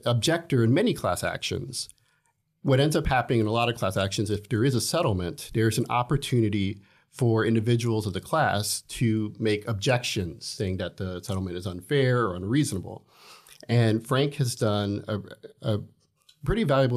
objector in many class actions what ends up happening in a lot of class actions if there is a settlement there's an opportunity for individuals of the class to make objections saying that the settlement is unfair or unreasonable and frank has done a, a Pretty